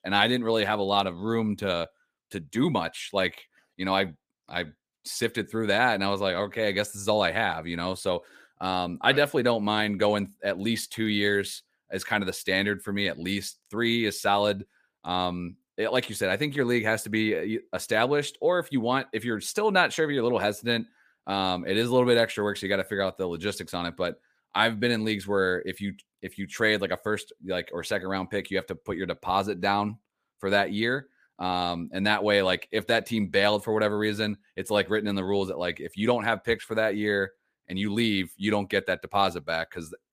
and i didn't really have a lot of room to to do much like you know i i sifted through that and i was like okay i guess this is all i have you know so um, right. i definitely don't mind going at least two years as kind of the standard for me at least three is solid um it, like you said i think your league has to be established or if you want if you're still not sure if you're a little hesitant um it is a little bit extra work so you got to figure out the logistics on it but I've been in leagues where if you if you trade like a first like or second round pick you have to put your deposit down for that year um and that way like if that team bailed for whatever reason it's like written in the rules that like if you don't have picks for that year and you leave you don't get that deposit back cuz